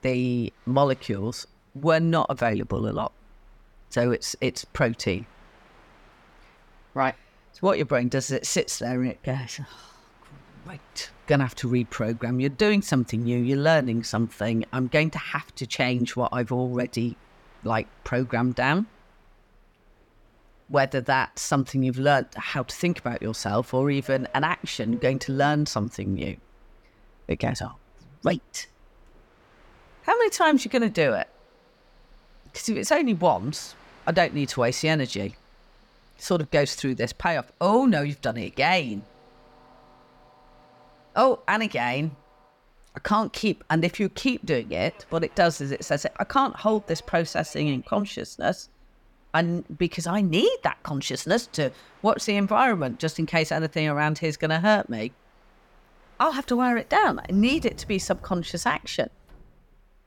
the molecules, were not available a lot. So it's it's protein, right? So what your brain does is it sits there and it goes, oh, great, going to have to reprogram. You're doing something new. You're learning something. I'm going to have to change what I've already like programmed down. Whether that's something you've learned how to think about yourself, or even an action, going to learn something new. It goes, oh, great. How many times are you going to do it? Because if it's only once. I don't need to waste the energy. Sort of goes through this payoff. Oh, no, you've done it again. Oh, and again, I can't keep. And if you keep doing it, what it does is it says, it, I can't hold this processing in consciousness. And because I need that consciousness to watch the environment just in case anything around here is going to hurt me, I'll have to wear it down. I need it to be subconscious action.